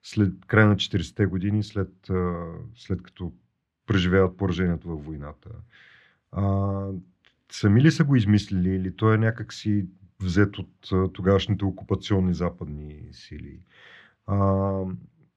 след края на 40-те години, след, след като преживеят поражението във войната. А, сами ли са го измислили, или той е някак си взет от тогашните окупационни западни сили? А,